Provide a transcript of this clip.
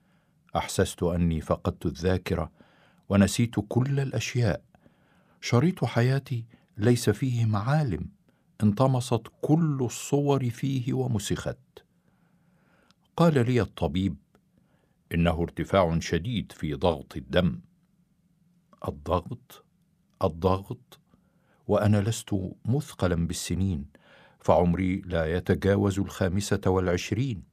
احسست اني فقدت الذاكره ونسيت كل الاشياء شريط حياتي ليس فيه معالم انطمست كل الصور فيه ومسخت قال لي الطبيب انه ارتفاع شديد في ضغط الدم الضغط الضغط وانا لست مثقلا بالسنين فعمري لا يتجاوز الخامسه والعشرين